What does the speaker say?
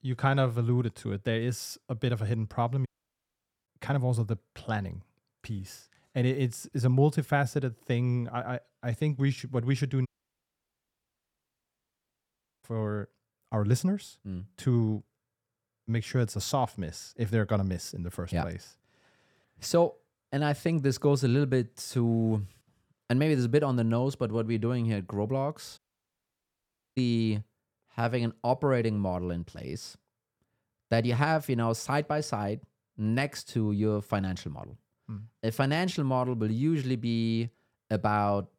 you kind of alluded to it. There is a bit of a hidden problem. kind of also the planning piece. And it's, it's a multifaceted thing. I, I, I think we should, what we should do for our listeners mm. to make sure it's a soft miss if they're going to miss in the first yeah. place? So, and I think this goes a little bit to, and maybe there's a bit on the nose, but what we're doing here at Growblocks, Really having an operating model in place that you have, you know, side by side next to your financial model. Mm. A financial model will usually be about